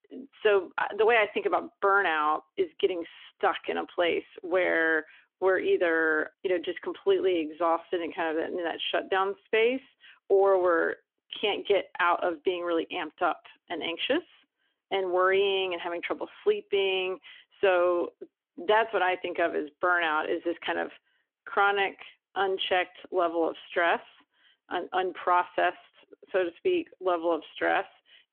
so the way i think about burnout is getting stuck in a place where we're either you know just completely exhausted and kind of in that shutdown space or we're can't get out of being really amped up and anxious and worrying and having trouble sleeping. So that's what I think of as burnout is this kind of chronic, unchecked level of stress, an un- unprocessed, so to speak, level of stress,